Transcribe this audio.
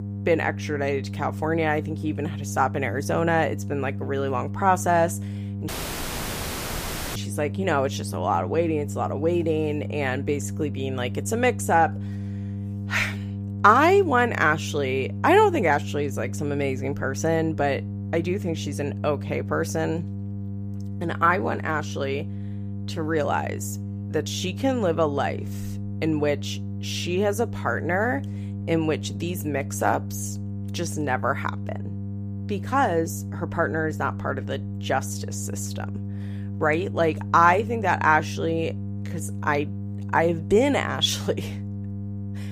been extradited to california i think he even had to stop in arizona it's been like a really long process and she's like you know it's just a lot of waiting it's a lot of waiting and basically being like it's a mix-up i want ashley i don't think ashley is like some amazing person but I do think she's an okay person and I want Ashley to realize that she can live a life in which she has a partner in which these mix-ups just never happen because her partner is not part of the justice system. Right? Like I think that Ashley cuz I I've been Ashley.